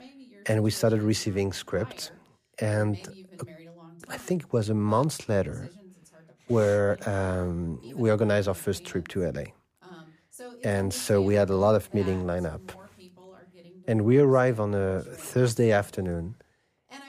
and we started receiving scripts. And a, I think it was a month later. Where um, we organized our first trip to LA. And so we had a lot of meeting lineup. And we arrive on a Thursday afternoon